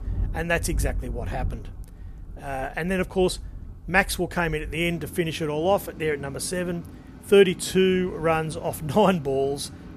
and that's exactly what happened. Uh, and then, of course, Maxwell came in at the end to finish it all off at, there at number seven. 32 runs off nine balls